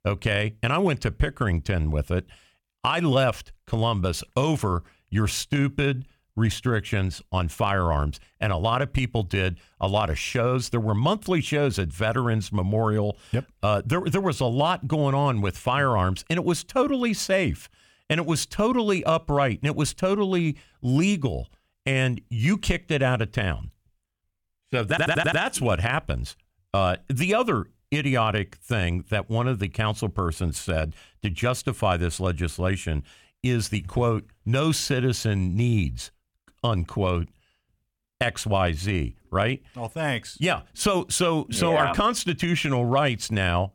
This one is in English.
Okay. And I went to Pickerington with it. I left Columbus over your stupid restrictions on firearms and a lot of people did a lot of shows there were monthly shows at veterans memorial yep. Uh, there, there was a lot going on with firearms and it was totally safe and it was totally upright and it was totally legal and you kicked it out of town so that's what happens uh, the other idiotic thing that one of the council persons said to justify this legislation is the quote no citizen needs Unquote, XYZ, right? Oh, thanks. Yeah. So, so, so yeah. our constitutional rights now,